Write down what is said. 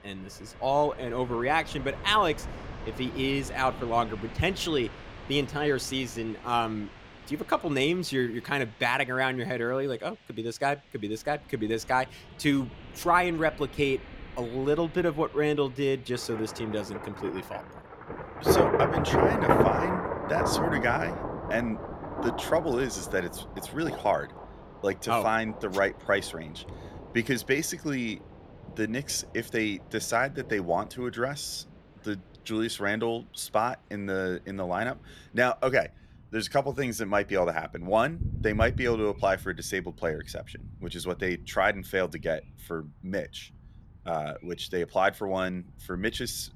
and this is all an overreaction but alex if he is out for longer potentially the entire season um do you have a couple names you're, you're kind of batting around your head early like oh could be this guy could be this guy could be this guy to try and replicate a little bit of what randall did just so this team doesn't completely fall apart so i've been trying to find that sort of guy and the trouble is is that it's it's really hard like to oh. find the right price range because basically, the Knicks, if they decide that they want to address the Julius Randle spot in the in the lineup, now, okay, there's a couple things that might be able to happen. One, they might be able to apply for a disabled player exception, which is what they tried and failed to get for Mitch, uh, which they applied for one for Mitch's